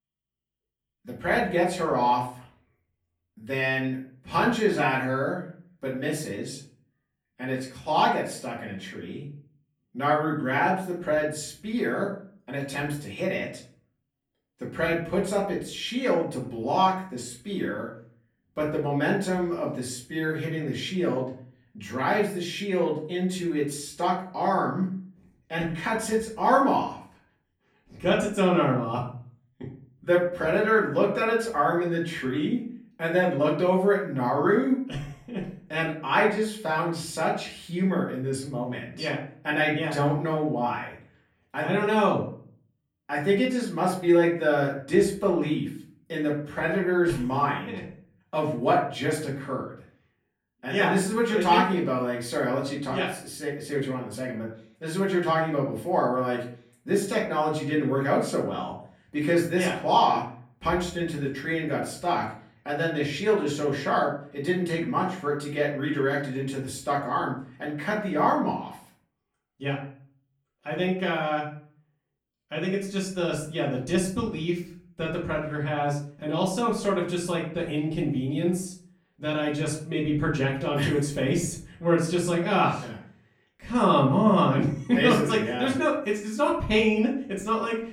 The Pred gets her off, then punches at her but misses, and its claw gets stuck in a tree. Naru grabs the Pred's spear and attempts to hit it. The Pred puts up its shield to block the spear. But the momentum of the spear hitting the shield drives the shield into its stuck arm and cuts its arm off. Cuts its own arm off. the predator looked at its arm in the tree and then looked over at Naru. and I just found such humor in this moment. Yeah. And I yeah. don't know why. I, I don't know. I think it just must be like the disbelief in the predator's mind. Of what just occurred. And, yeah, and this is what you're I talking think, about. Like, sorry, I'll let you talk, yeah. say, say what you want in a second, but this is what you're talking about before. We're like, this technology didn't work out so well because this yeah. claw punched into the tree and got stuck. And then the shield is so sharp, it didn't take much for it to get redirected into the stuck arm and cut the arm off. Yeah. I think, uh I think it's just the, yeah, the disbelief that the predator has and also sort of just like the inconvenience that i just maybe project onto its face where it's just like oh, ah yeah. come on basically you know, it's like, yeah. there's no it's, it's not pain it's not like